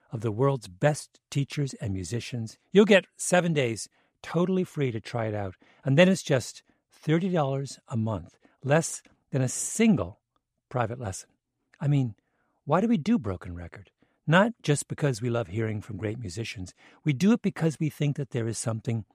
of the world's best teachers and musicians. you'll get seven days totally free to try it out. and then it's just $30 a month. Less than a single private lesson. I mean, why do we do Broken Record? Not just because we love hearing from great musicians. We do it because we think that there is something